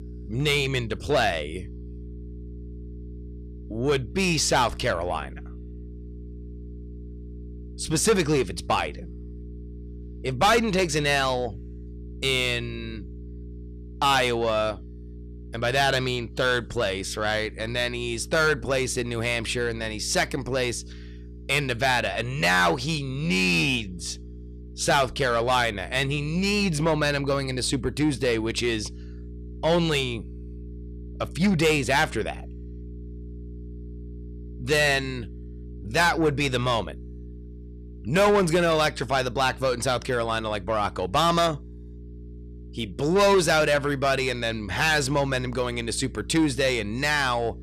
name into play would be South Carolina, specifically if it's Biden. If Biden takes an L in Iowa, and by that I mean third place, right, and then he's third place in New Hampshire, and then he's second place. And Nevada, and now he needs South Carolina and he needs momentum going into Super Tuesday, which is only a few days after that. Then that would be the moment. No one's going to electrify the black vote in South Carolina like Barack Obama. He blows out everybody and then has momentum going into Super Tuesday. And now